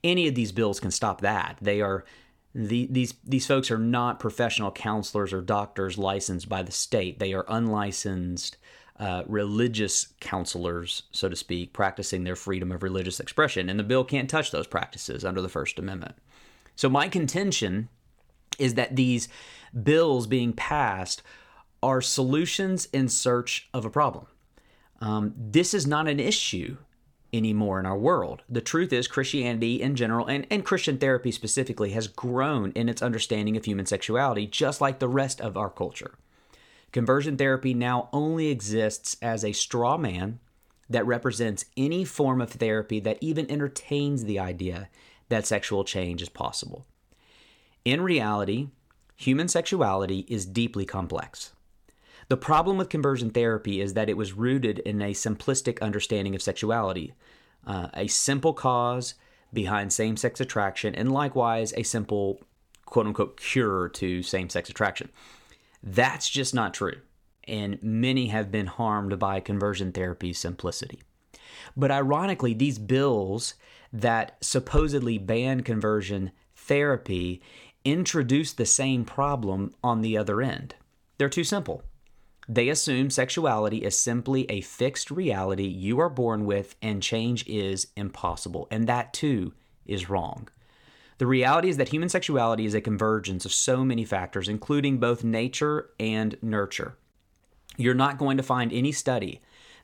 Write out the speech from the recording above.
any of these bills can stop that. They are. The, these These folks are not professional counselors or doctors licensed by the state. They are unlicensed uh, religious counselors, so to speak, practicing their freedom of religious expression. And the bill can't touch those practices under the First Amendment. So my contention is that these bills being passed are solutions in search of a problem. Um, this is not an issue. Anymore in our world. The truth is, Christianity in general, and, and Christian therapy specifically, has grown in its understanding of human sexuality just like the rest of our culture. Conversion therapy now only exists as a straw man that represents any form of therapy that even entertains the idea that sexual change is possible. In reality, human sexuality is deeply complex. The problem with conversion therapy is that it was rooted in a simplistic understanding of sexuality, uh, a simple cause behind same sex attraction, and likewise a simple quote unquote cure to same sex attraction. That's just not true. And many have been harmed by conversion therapy's simplicity. But ironically, these bills that supposedly ban conversion therapy introduce the same problem on the other end. They're too simple. They assume sexuality is simply a fixed reality you are born with and change is impossible. And that too is wrong. The reality is that human sexuality is a convergence of so many factors, including both nature and nurture. You're not going to find any study